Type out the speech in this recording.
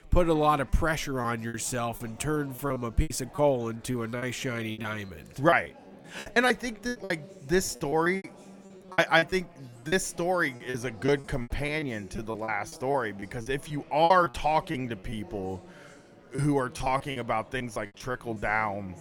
put a lot of pressure on yourself and turn from a piece of coal into a nice, shiny diamond. Right. And I think that, like, this story, I, I think this story is a good companion to the last story because if you are talking to people who are talking about things like trickle down